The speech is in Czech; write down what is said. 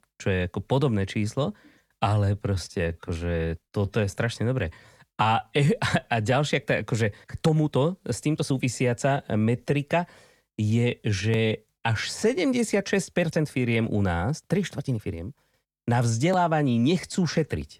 čo je ako podobné číslo, ale prostě akože toto je strašne dobré. A, a, ďalšia, akože k tomuto, s týmto súvisiaca metrika, je, že až 76% firiem u nás, tri čtvrtiny firiem, na vzdelávaní nechcú šetriť.